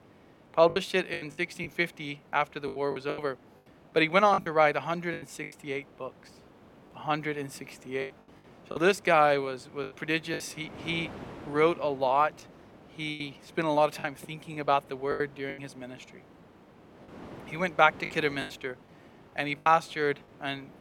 Published it in 1650 after the war was over, but he went on to write 168 books. 168. So this guy was, was prodigious. He, he wrote a lot. He spent a lot of time thinking about the word during his ministry. He went back to Kidderminster and he pastored, and